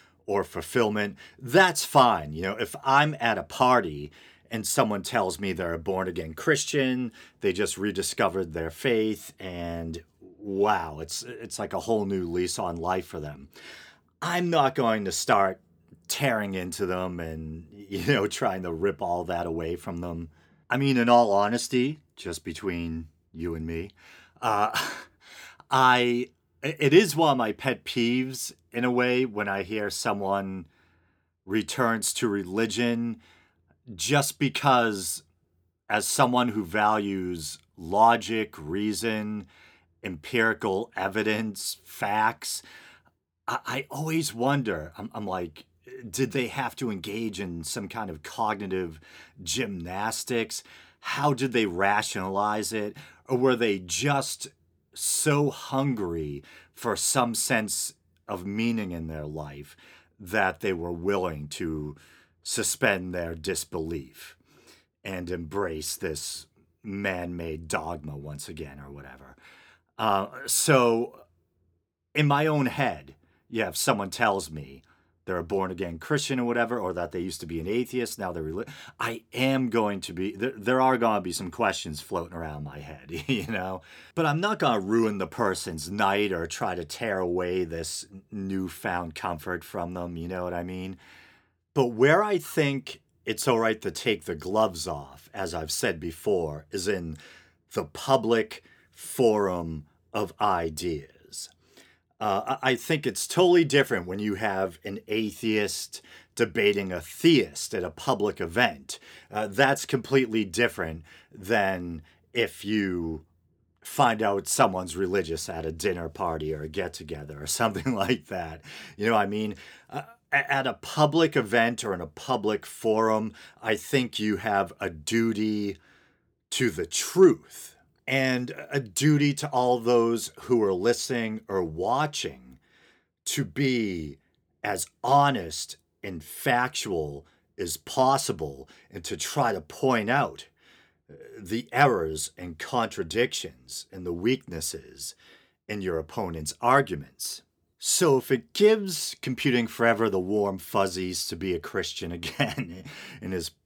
or fulfillment, that's fine. You know, if I'm at a party, and someone tells me they're a born-again christian they just rediscovered their faith and wow it's, it's like a whole new lease on life for them i'm not going to start tearing into them and you know trying to rip all that away from them i mean in all honesty just between you and me uh, I, it is one of my pet peeves in a way when i hear someone returns to religion just because, as someone who values logic, reason, empirical evidence, facts, I, I always wonder I'm, I'm like, did they have to engage in some kind of cognitive gymnastics? How did they rationalize it? Or were they just so hungry for some sense of meaning in their life that they were willing to? Suspend their disbelief and embrace this man made dogma once again, or whatever. Uh, so, in my own head, yeah, if someone tells me they're a born again Christian or whatever, or that they used to be an atheist, now they're rel- I am going to be, there, there are going to be some questions floating around my head, you know? But I'm not going to ruin the person's night or try to tear away this newfound comfort from them, you know what I mean? but where i think it's all right to take the gloves off as i've said before is in the public forum of ideas uh, i think it's totally different when you have an atheist debating a theist at a public event uh, that's completely different than if you find out someone's religious at a dinner party or a get-together or something like that you know what i mean uh, at a public event or in a public forum I think you have a duty to the truth and a duty to all those who are listening or watching to be as honest and factual as possible and to try to point out the errors and contradictions and the weaknesses in your opponent's arguments so if it gives computing forever the warm fuzzies to be a christian again in his